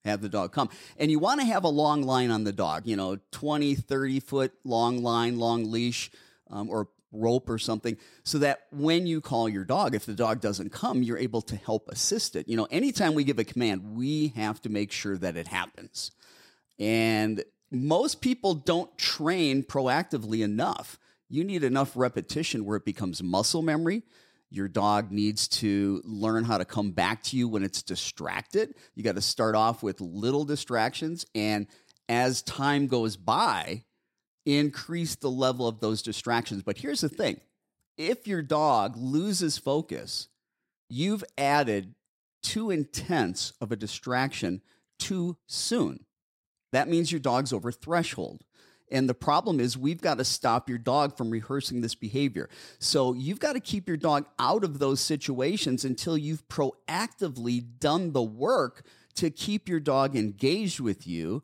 have the dog come. And you wanna have a long line on the dog, you know, 20, 30 foot long line, long leash um, or rope or something, so that when you call your dog, if the dog doesn't come, you're able to help assist it. You know, anytime we give a command, we have to make sure that it happens. And most people don't train proactively enough. You need enough repetition where it becomes muscle memory. Your dog needs to learn how to come back to you when it's distracted. You got to start off with little distractions, and as time goes by, increase the level of those distractions. But here's the thing if your dog loses focus, you've added too intense of a distraction too soon. That means your dog's over threshold. And the problem is, we've got to stop your dog from rehearsing this behavior. So you've got to keep your dog out of those situations until you've proactively done the work to keep your dog engaged with you